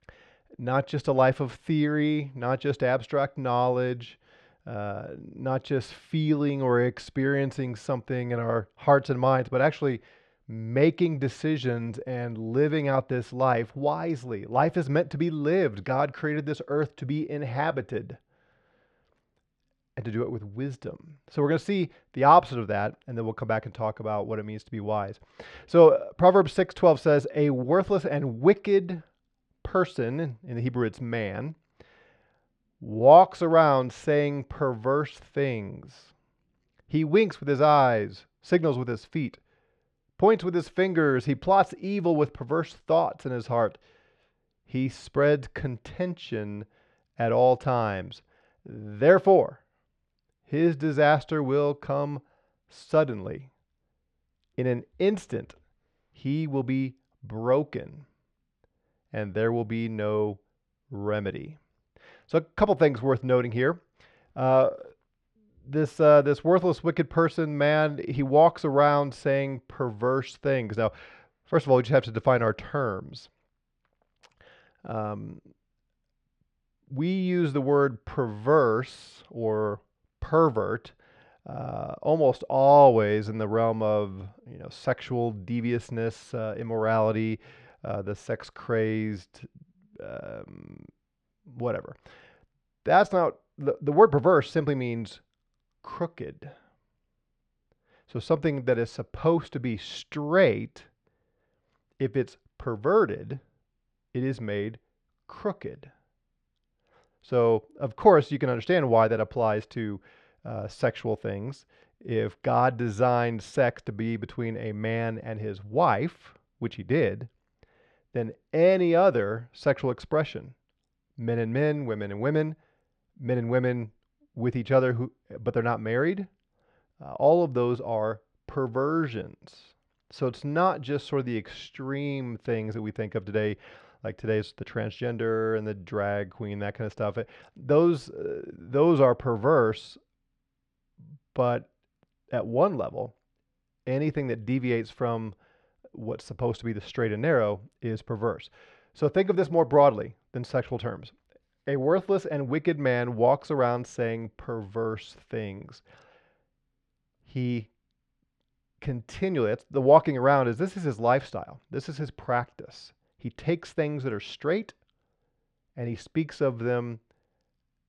Not just a life of theory, not just abstract knowledge, uh, not just feeling or experiencing something in our hearts and minds, but actually making decisions and living out this life wisely. Life is meant to be lived. God created this earth to be inhabited and to do it with wisdom. So we're going to see the opposite of that, and then we'll come back and talk about what it means to be wise. So Proverbs 6:12 says, "A worthless and wicked, Person, in the Hebrew it's man, walks around saying perverse things. He winks with his eyes, signals with his feet, points with his fingers. He plots evil with perverse thoughts in his heart. He spreads contention at all times. Therefore, his disaster will come suddenly. In an instant, he will be broken. And there will be no remedy. So, a couple things worth noting here: uh, this, uh, this worthless, wicked person, man. He walks around saying perverse things. Now, first of all, we just have to define our terms. Um, we use the word perverse or pervert uh, almost always in the realm of you know sexual deviousness, uh, immorality. Uh, the sex crazed, um, whatever. That's not, the, the word perverse simply means crooked. So something that is supposed to be straight, if it's perverted, it is made crooked. So, of course, you can understand why that applies to uh, sexual things. If God designed sex to be between a man and his wife, which he did, than any other sexual expression, men and men, women and women, men and women with each other, who, but they're not married. Uh, all of those are perversions. So it's not just sort of the extreme things that we think of today, like today's the transgender and the drag queen, that kind of stuff. It, those uh, those are perverse, but at one level, anything that deviates from What's supposed to be the straight and narrow is perverse. So think of this more broadly than sexual terms. A worthless and wicked man walks around saying perverse things. He continually, that's the walking around is this is his lifestyle. This is his practice. He takes things that are straight and he speaks of them